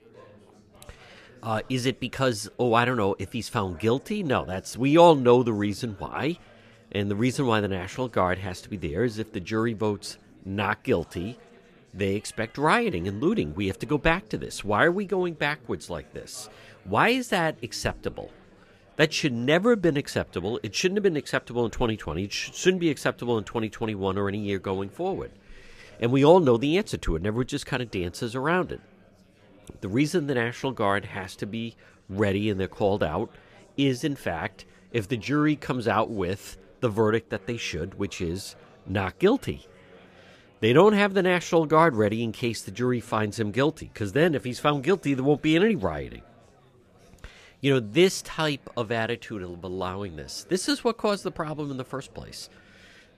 Uh is it because, oh, I don't know, if he's found guilty? No, that's we all know the reason why and the reason why the national guard has to be there is if the jury votes not guilty, they expect rioting and looting. we have to go back to this. why are we going backwards like this? why is that acceptable? that should never have been acceptable. it shouldn't have been acceptable in 2020. it shouldn't be acceptable in 2021 or any year going forward. and we all know the answer to it. Never just kind of dances around it. the reason the national guard has to be ready and they're called out is, in fact, if the jury comes out with, the verdict that they should which is not guilty they don't have the national guard ready in case the jury finds him guilty because then if he's found guilty there won't be any rioting you know this type of attitude of allowing this this is what caused the problem in the first place